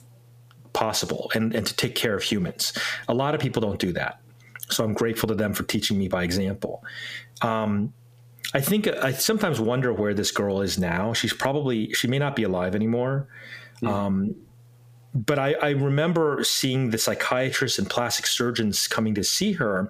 possible and and to take care of humans. A lot of people don't do that. So I'm grateful to them for teaching me by example. Um I think I sometimes wonder where this girl is now. She's probably she may not be alive anymore. Yeah. Um, but I I remember seeing the psychiatrist and plastic surgeons coming to see her